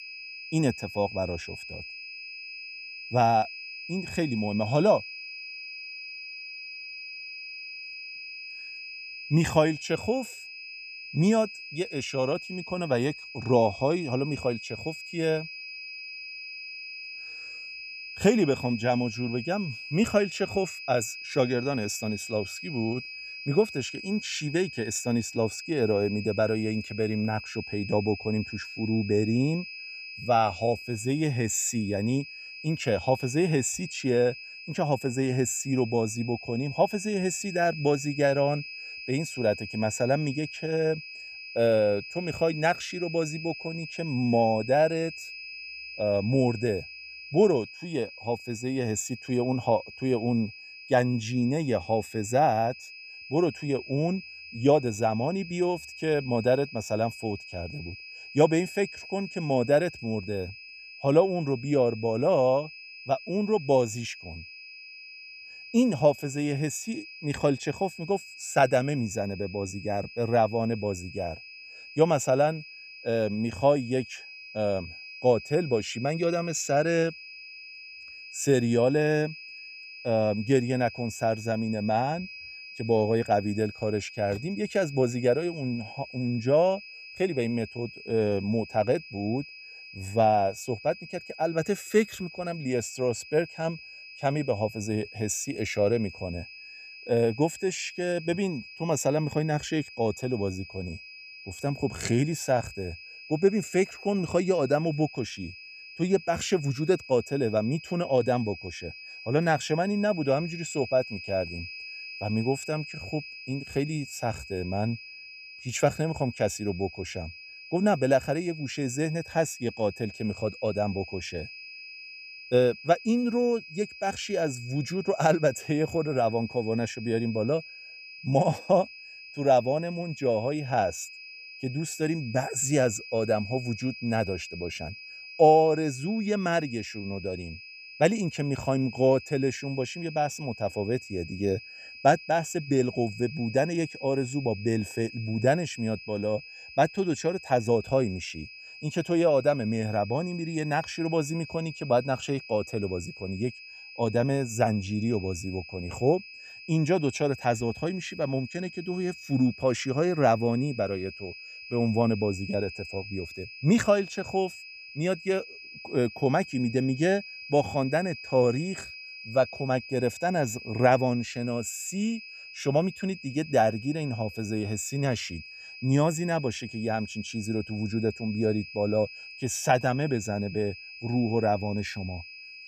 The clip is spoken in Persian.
این اتفاق براش افتاد و این خیلی مهمه حالا میخایل چخوف میاد یه اشاراتی میکنه و یک راههایی حالا میخایل چه کیه خیلی بخوام جمع جور بگم میخایل چه از شاگردان استانیسلاوسکی بود میگفتش که این ای که استانیسلاوسکی ارائه میده برای این که بریم نقش رو پیدا بکنیم توش فرو بریم و حافظه حسی یعنی این که حافظه حسی چیه؟ این که حافظه حسی رو بازی بکنیم حافظه حسی در بازیگران به این صورته که مثلا میگه که تو میخوای نقشی رو بازی بکنی که مادرت مرده برو توی حافظه حسی توی, توی اون گنجینه حافظت برو توی اون یاد زمانی بیفت که مادرت مثلا فوت کرده بود یا به این فکر کن که مادرت مرده حالا اون رو بیار بالا و اون رو بازیش کن این حافظه حسی میخال چخوف میگفت صدمه میزنه به بازیگر به روان بازیگر یا مثلا میخوای یک قاتل باشی من یادم سر سریال گریه نکن سرزمین من که با آقای قویدل کارش کردیم یکی از بازیگرای اونجا خیلی به این متد معتقد بود و صحبت میکرد که البته فکر میکنم لیستراسبرگ هم کمی به حافظه حسی اشاره میکنه گفتش که ببین تو مثلا میخوای نقشه یک قاتل رو بازی کنی گفتم خب خیلی سخته گفت ببین فکر کن میخوای یه آدم رو بکشی تو یه بخش وجودت قاتله و میتونه آدم بکشه حالا نقشه من این نبود و همینجوری صحبت میکردیم و میگفتم که خب این خیلی سخته من هیچ وقت نمیخوام کسی رو بکشم گفت نه بالاخره یه گوشه ذهنت هست یه قاتل که میخواد آدم بکشه و این رو یک بخشی از وجود رو البته خود روانکاوانش رو بیاریم بالا ما تو روانمون جاهایی هست که دوست داریم بعضی از آدم ها وجود نداشته باشن آرزوی مرگشون رو داریم ولی این که میخوایم قاتلشون باشیم یه بحث متفاوتیه دیگه بعد بحث بلقوه بودن یک آرزو با بلفل بودنش میاد بالا بعد تو دوچار تضادهایی میشی اینکه تو یه آدم مهربانی میری یه نقشی رو بازی میکنی که باید نقشه یه قاتل رو بازی کنی یک آدم زنجیری رو بازی بکنی خب اینجا دچار تضادهایی میشی و ممکنه که دوی فروپاشی های روانی برای تو به عنوان بازیگر اتفاق بیفته میخایل چه خوف میاد یه کمکی میده میگه با خواندن تاریخ و کمک گرفتن از روانشناسی شما میتونید دیگه درگیر این حافظه حسی نشید نیازی نباشه که یه همچین چیزی رو تو وجودتون بیارید بالا که صدمه بزنه به روح و روان شما